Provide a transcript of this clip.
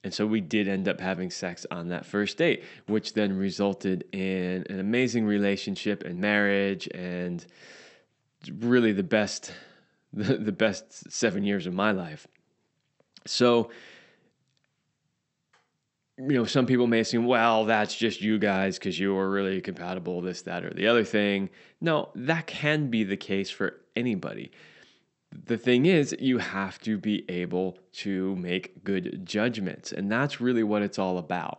and so we did end up having sex on that first date which then resulted in an amazing relationship and marriage and really the best the best 7 years of my life so you know some people may say well that's just you guys cuz you were really compatible this that or the other thing no that can be the case for anybody the thing is you have to be able to make good judgments and that's really what it's all